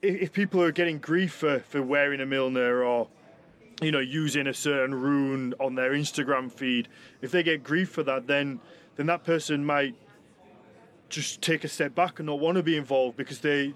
if, if people are getting grief for, for wearing a Milner or, you know, using a certain rune on their Instagram feed, if they get grief for that, then then that person might just take a step back and not want to be involved because they,